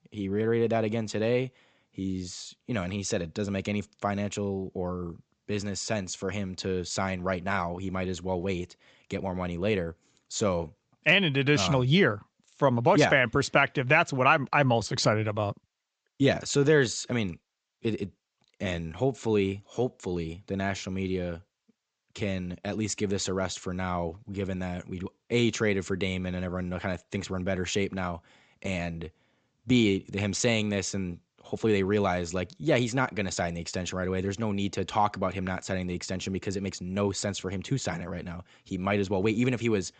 He reiterated that again today. He's, you know, and he said it doesn't make any financial or business sense for him to sign right now. He might as well wait, get more money later. So and an additional uh, year from a Bucks yeah. fan perspective, that's what I'm, I'm most excited about. Yeah. So there's, I mean, it. it and hopefully, hopefully, the national media can at least give this a rest for now. Given that we a traded for Damon and everyone kind of thinks we're in better shape now, and b him saying this, and hopefully they realize like, yeah, he's not gonna sign the extension right away. There's no need to talk about him not signing the extension because it makes no sense for him to sign it right now. He might as well wait. Even if he was